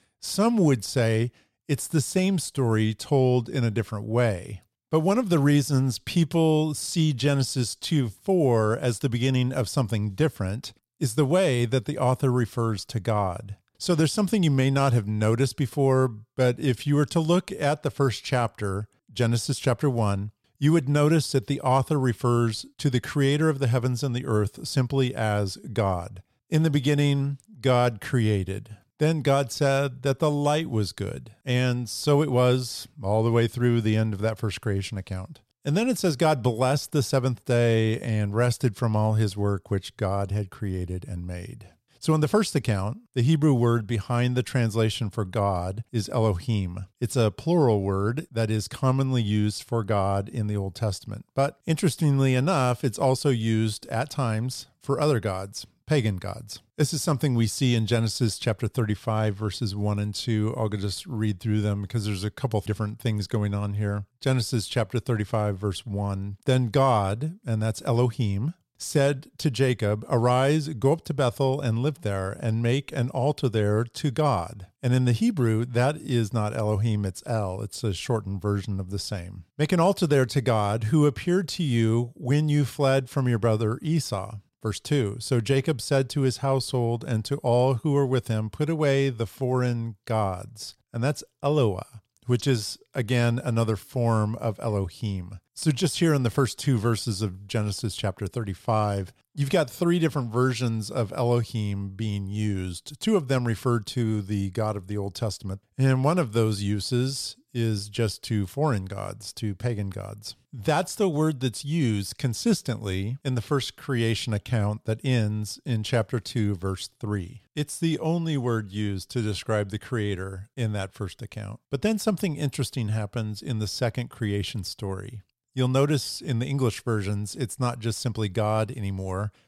some would say, it's the same story told in a different way. But one of the reasons people see Genesis 2 4 as the beginning of something different is the way that the author refers to God. So there's something you may not have noticed before, but if you were to look at the first chapter, Genesis chapter 1, you would notice that the author refers to the creator of the heavens and the earth simply as God. In the beginning, God created. Then God said that the light was good. And so it was all the way through the end of that first creation account. And then it says God blessed the seventh day and rested from all his work which God had created and made. So, in the first account, the Hebrew word behind the translation for God is Elohim. It's a plural word that is commonly used for God in the Old Testament. But interestingly enough, it's also used at times for other gods. Pagan gods. This is something we see in Genesis chapter 35, verses 1 and 2. I'll just read through them because there's a couple of different things going on here. Genesis chapter 35, verse 1. Then God, and that's Elohim, said to Jacob, Arise, go up to Bethel and live there, and make an altar there to God. And in the Hebrew, that is not Elohim, it's El. It's a shortened version of the same. Make an altar there to God who appeared to you when you fled from your brother Esau. Verse 2. So Jacob said to his household and to all who were with him, Put away the foreign gods. And that's Eloah, which is again another form of Elohim. So just here in the first two verses of Genesis chapter 35, you've got three different versions of Elohim being used. Two of them refer to the God of the Old Testament. And one of those uses, is just to foreign gods to pagan gods that's the word that's used consistently in the first creation account that ends in chapter 2 verse 3 it's the only word used to describe the creator in that first account but then something interesting happens in the second creation story you'll notice in the english versions it's not just simply god anymore